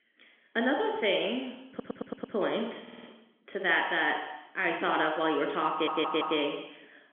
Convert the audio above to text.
Another thing point to that that I thought of while you were talking